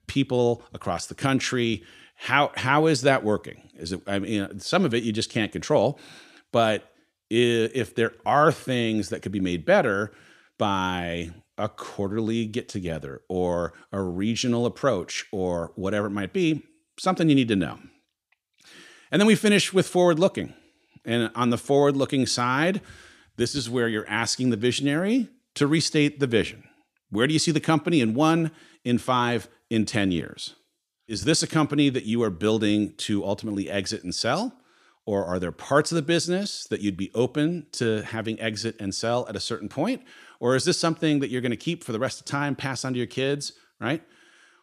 people across the country how how is that working is it, i mean you know, some of it you just can't control but if there are things that could be made better by a quarterly get together or a regional approach or whatever it might be something you need to know and then we finish with forward looking and on the forward looking side this is where you're asking the visionary to restate the vision where do you see the company in 1 in 5 in 10 years is this a company that you are building to ultimately exit and sell or are there parts of the business that you'd be open to having exit and sell at a certain point or is this something that you're going to keep for the rest of time pass on to your kids right